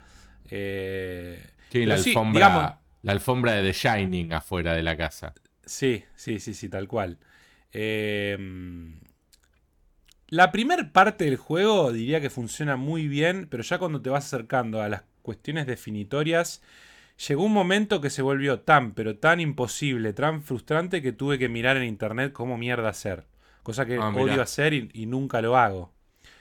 Tiene eh, sí, la, sí, la alfombra de The Shining afuera de la casa. Sí, sí, sí, sí, tal cual. Eh. La primer parte del juego diría que funciona muy bien, pero ya cuando te vas acercando a las cuestiones definitorias, llegó un momento que se volvió tan, pero tan imposible, tan frustrante que tuve que mirar en internet cómo mierda hacer. Cosa que ah, odio hacer y, y nunca lo hago.